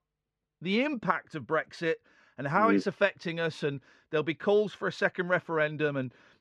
the impact of Brexit and how mm. it's affecting us. And there'll be calls for a second referendum. And